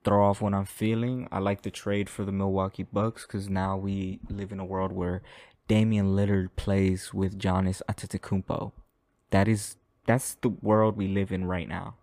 throw off what I'm feeling. I like the trade for the Milwaukee Bucks cuz now we live in a world where Damian Lillard plays with Giannis Antetokounmpo. That is that's the world we live in right now.